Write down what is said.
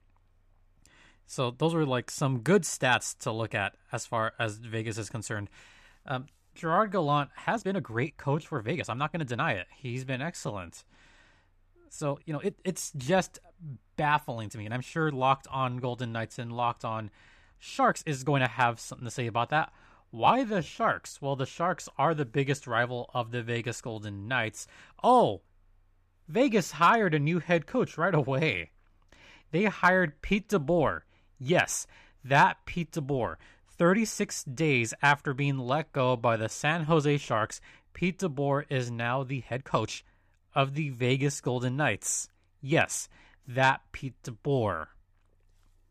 So, those were like some good stats to look at as far as Vegas is concerned. Um, Gerard Gallant has been a great coach for Vegas. I'm not going to deny it. He's been excellent. So you know it—it's just baffling to me. And I'm sure locked on Golden Knights and locked on Sharks is going to have something to say about that. Why the Sharks? Well, the Sharks are the biggest rival of the Vegas Golden Knights. Oh, Vegas hired a new head coach right away. They hired Pete DeBoer. Yes, that Pete DeBoer. 36 days after being let go by the San Jose Sharks, Pete DeBoer is now the head coach of the Vegas Golden Knights. Yes, that Pete DeBoer.